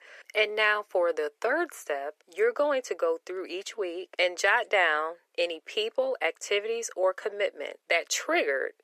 and now for the third step you're going to go through each week and jot down any people activities or commitment that triggered